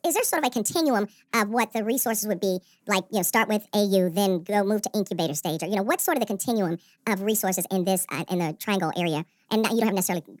is there sort of a continuum of what the resources would be like, you know, start with AU, then go move to incubator stage? Or, you know, what's sort of the continuum of resources in this, uh, in the triangle area? And not, you don't have to necessarily